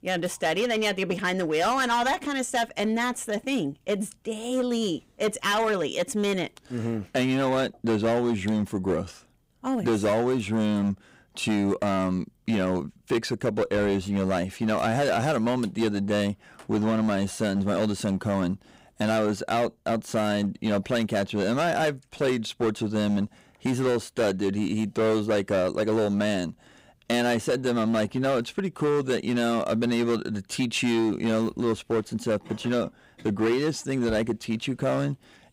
You had to study then you had to get behind the wheel and all that kind of stuff. And that's the thing. It's daily, it's hourly, it's minute. Mm-hmm. And you know what? There's always room for growth. Always. There's always room to, um, you know, fix a couple areas in your life. You know, I had I had a moment the other day with one of my sons, my oldest son, Cohen. And I was out outside, you know, playing catch with him. And I've played sports with him and he's a little stud, dude. He, he throws like a, like a little man. And I said to them, I'm like, you know, it's pretty cool that, you know, I've been able to, to teach you, you know, l- little sports and stuff. But, you know, the greatest thing that I could teach you, Cohen,